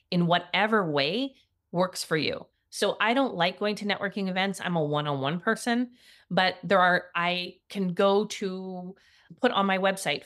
in whatever way works for you. So, I don't like going to networking events. I'm a one on one person, but there are, I can go to put on my website,